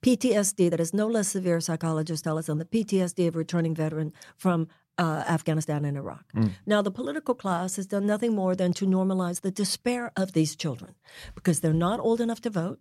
PTSD that is no less severe, psychologists tell us, than the PTSD of a returning veteran from uh, Afghanistan and Iraq. Mm. Now, the political class has done nothing more than to normalize the despair of these children, because they're not old enough to vote.